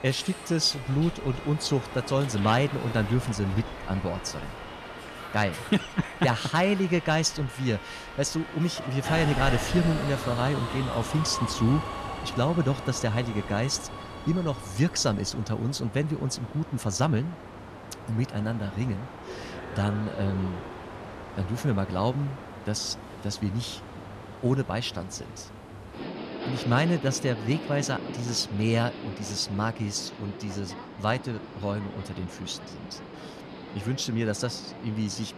es Blut und Unzucht, das sollen sie meiden und dann dürfen sie mit an Bord sein. Geil. der Heilige Geist und wir. Weißt du, um mich, wir feiern hier gerade Firmung in der Pfarrei und gehen auf Pfingsten zu. Ich glaube doch, dass der Heilige Geist immer noch wirksam ist unter uns. Und wenn wir uns im Guten versammeln und miteinander ringen, dann, ähm, dann dürfen wir mal glauben, dass, dass wir nicht ohne Beistand sind. Und ich meine, dass der Wegweiser dieses Meer und dieses Magis und diese weite Räume unter den Füßen sind. Ich wünschte mir, dass das irgendwie sich